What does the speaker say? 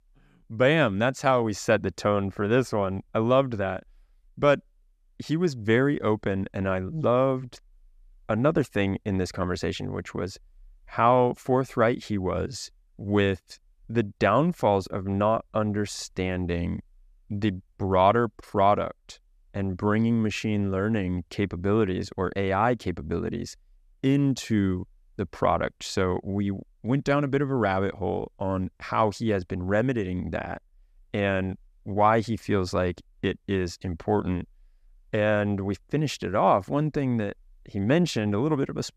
Bam, that's how we set the tone for this one. I loved that. But he was very open and I loved another thing in this conversation, which was how forthright he was with the downfalls of not understanding the broader product. And bringing machine learning capabilities or AI capabilities into the product. So, we went down a bit of a rabbit hole on how he has been remedying that and why he feels like it is important. And we finished it off. One thing that he mentioned, a little bit of a